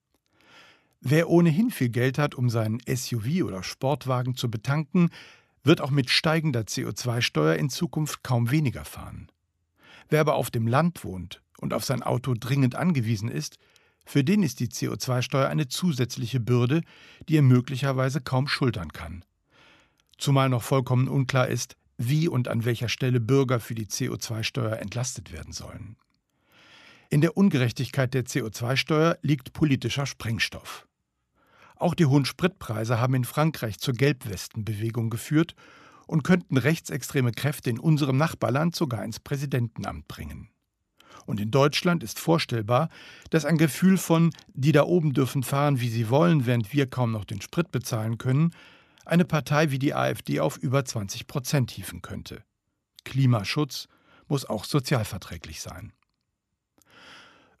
Wer ohnehin viel Geld hat, um seinen SUV oder Sportwagen zu betanken, wird auch mit steigender CO2-Steuer in Zukunft kaum weniger fahren. Wer aber auf dem Land wohnt und auf sein Auto dringend angewiesen ist, für den ist die CO2-Steuer eine zusätzliche Bürde, die er möglicherweise kaum schultern kann. Zumal noch vollkommen unklar ist, wie und an welcher Stelle Bürger für die CO2-Steuer entlastet werden sollen. In der Ungerechtigkeit der CO2-Steuer liegt politischer Sprengstoff. Auch die hohen Spritpreise haben in Frankreich zur Gelbwestenbewegung geführt und könnten rechtsextreme Kräfte in unserem Nachbarland sogar ins Präsidentenamt bringen. Und in Deutschland ist vorstellbar, dass ein Gefühl von »Die da oben dürfen fahren, wie sie wollen, während wir kaum noch den Sprit bezahlen können« eine Partei wie die AfD auf über 20 Prozent hieven könnte. Klimaschutz muss auch sozialverträglich sein.